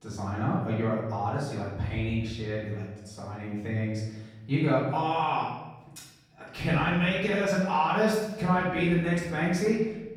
designer or you're an artist, you like painting shit, you like designing things. You go, oh, Can I make it as an artist? Can I be the next Banksy?